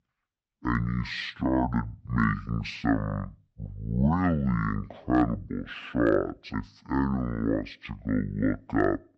And you started making some really incredible shots. If anyone wants to go look up